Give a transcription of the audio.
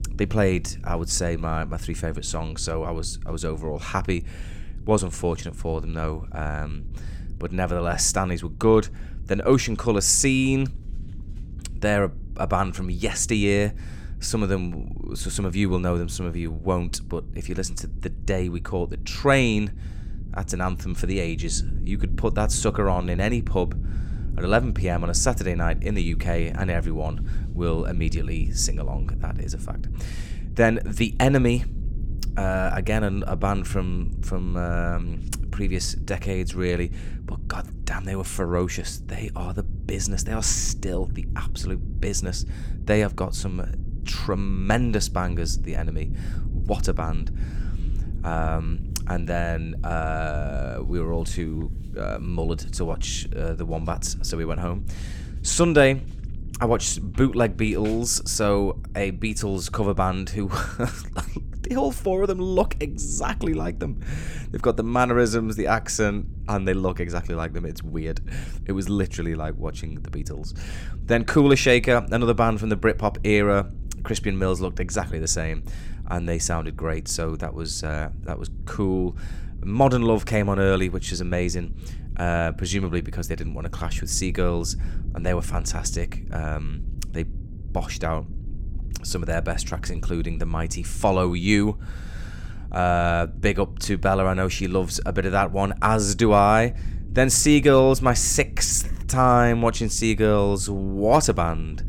they played. I would say my my three favourite songs, so I was I was overall happy. Was unfortunate for them though, um, but nevertheless, Stanleys were good. Then Ocean Colour Scene, they're a, a band from yesteryear. Some of them, so some of you will know them, some of you won't. But if you listen to the day we caught the train, that's an anthem for the ages. You could put that sucker on in any pub at 11 p.m. on a Saturday night in the UK, and everyone will immediately sing along. That is a fact. Then the enemy, uh, again, a, a band from from um, previous decades, really. But God damn, they were ferocious. They are the business. They are still the absolute business. They have got some. Tremendous bangers, the enemy, what a band! Um, and then uh, we were all too uh, mulled to watch uh, the wombats, so we went home. Sunday, I watched bootleg Beatles, so a Beatles cover band who like, the whole four of them look exactly like them. They've got the mannerisms, the accent, and they look exactly like them. It's weird. It was literally like watching the Beatles. Then Cooler Shaker, another band from the Britpop era. Crispian Mills looked exactly the same and they sounded great, so that was, uh, that was cool. Modern Love came on early, which is amazing, uh, presumably because they didn't want to clash with Seagulls and they were fantastic. Um, they boshed out some of their best tracks, including the mighty Follow You. Uh, big up to Bella, I know she loves a bit of that one, as do I. Then Seagulls, my sixth time watching Seagulls. What a band!